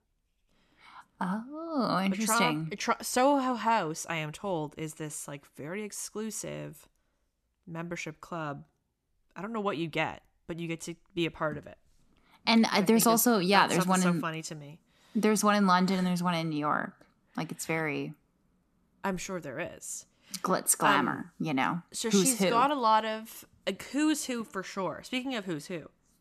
Oh, interesting! Trump, Soho House, I am told, is this like very exclusive membership club. I don't know what you get, but you get to be a part of it. And uh, I there's also it's, yeah, there's one so in, funny to me. There's one in London and there's one in New York. Like it's very. I'm sure there is glitz glamour. Um, you know, so Who's she's who? got a lot of. Like who's who for sure. Speaking of who's who,